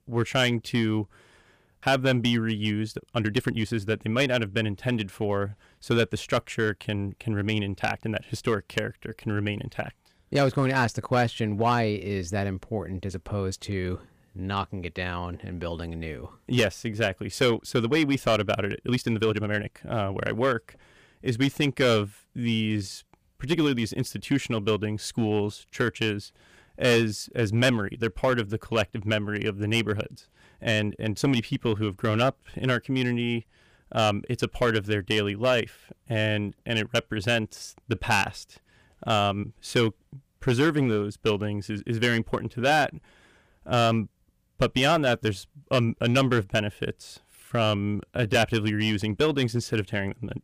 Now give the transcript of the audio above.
we're trying to have them be reused under different uses that they might not have been intended for so that the structure can can remain intact and that historic character can remain intact yeah i was going to ask the question why is that important as opposed to knocking it down and building a new yes exactly so, so the way we thought about it at least in the village of amernik uh, where i work is we think of these particularly these institutional buildings schools churches as, as memory they're part of the collective memory of the neighborhoods and, and so many people who have grown up in our community um, it's a part of their daily life and, and it represents the past um, so, preserving those buildings is, is very important to that. Um, but beyond that, there's a, a number of benefits from adaptively reusing buildings instead of tearing them